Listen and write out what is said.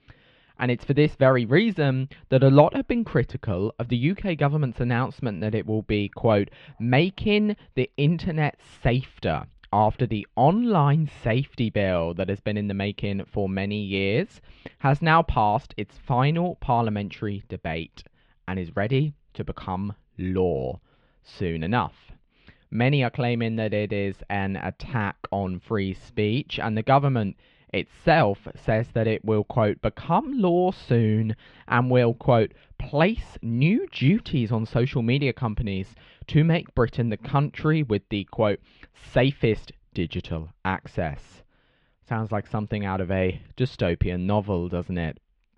And it's for this very reason that a lot have been critical of the UK government's announcement that it will be quote making the internet safer. After the online safety bill that has been in the making for many years has now passed its final parliamentary debate and is ready to become law soon enough, many are claiming that it is an attack on free speech and the government. Itself says that it will, quote, become law soon and will, quote, place new duties on social media companies to make Britain the country with the, quote, safest digital access. Sounds like something out of a dystopian novel, doesn't it?